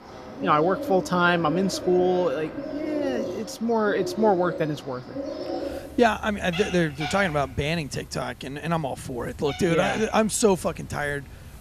know, I work full time. I'm in school. Like, yeah, it's more, it's more work than it's worth. I think. Yeah, I mean, they're they're talking about banning TikTok, and and I'm all for it. Look, dude, yeah. I, I'm so fucking tired.